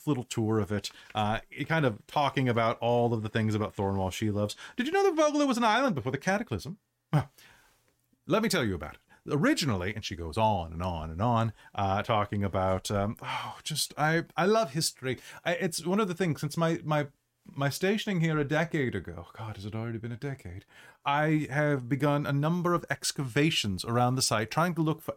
little tour of it. Uh, kind of talking about all of the things about Thornwall she loves. Did you know that Vogler was an island before the cataclysm? Well, let me tell you about it. Originally, and she goes on and on and on, uh, talking about um, oh, just I, I love history. I, it's one of the things since my my. My stationing here a decade ago. Oh God, has it already been a decade. I have begun a number of excavations around the site trying to look for